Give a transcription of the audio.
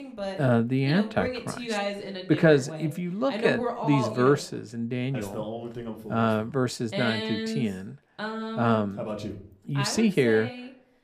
the Antichrist, because if you look at these verses in Daniel uh, verses nine through ten, um, you see here.